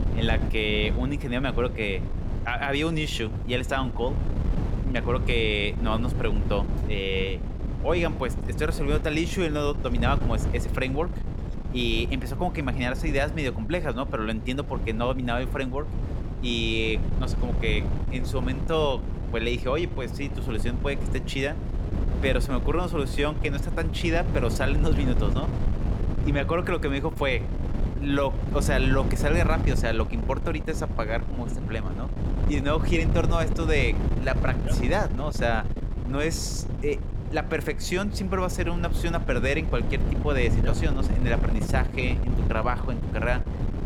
en la que un ingeniero, me acuerdo que había un issue y él estaba en call me acuerdo que no, nos preguntó eh, oigan pues estoy resolviendo tal issue él no dominaba como es ese framework y empezó como que a imaginar esas ideas medio complejas no pero lo entiendo porque no dominaba el framework y no sé como que en su momento pues le dije oye pues sí tu solución puede que esté chida pero se me ocurre una solución que no está tan chida pero sale en dos no. minutos no y me acuerdo que lo que me dijo fue lo o sea lo que salga rápido o sea lo que importa ahorita es apagar como mm-hmm. este problema no y de nuevo gira en torno a esto de la practicidad, ¿no? O sea, no es... Eh, la perfección siempre va a ser una opción a perder en cualquier tipo de situación, yeah. ¿no? O sea, en el aprendizaje, en tu trabajo, en tu carrera.